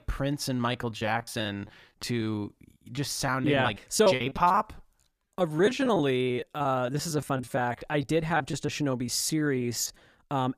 Prince and Michael Jackson to just sounding yeah. like so, J pop. Originally, uh this is a fun fact, I did have just a Shinobi series. Um,